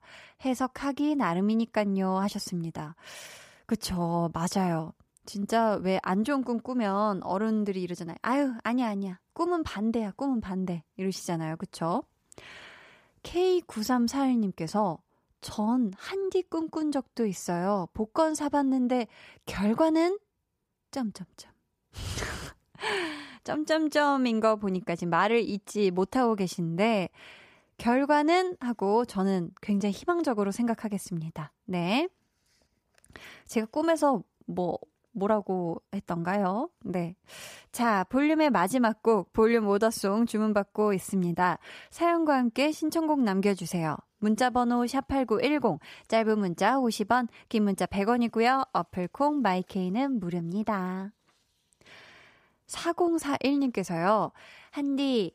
해석하기 나름이니깐요 하셨습니다 그쵸 맞아요 진짜 왜안 좋은 꿈 꾸면 어른들이 이러잖아요 아유 아니야 아니야 꿈은 반대야 꿈은 반대 이러시잖아요 그쵸 K9341님께서 전한뒤 꿈꾼 적도 있어요 복권 사봤는데 결과는 점점점. 점점점인 거 보니까 지금 말을 잇지 못하고 계신데, 결과는? 하고 저는 굉장히 희망적으로 생각하겠습니다. 네. 제가 꿈에서 뭐, 뭐라고 했던가요? 네. 자, 볼륨의 마지막 곡, 볼륨 오더송 주문받고 있습니다. 사연과 함께 신청곡 남겨주세요. 문자번호 샤8910, 짧은 문자 50원, 긴 문자 100원이고요. 어플콩 마이케이는 무릅니다. 4041 님께서요. 한디